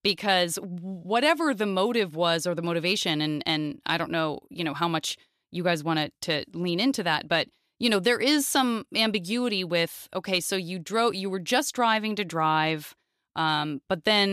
because whatever the motive was or the motivation, and and I don't know, you know how much you guys want to to lean into that, but you know there is some ambiguity with okay, so you drove, you were just driving to drive, um, but then.